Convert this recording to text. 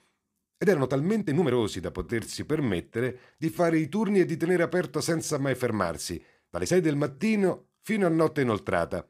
Ed erano talmente numerosi da potersi permettere di fare i turni e di tenere aperto senza mai fermarsi, dalle sei del mattino fino a notte inoltrata.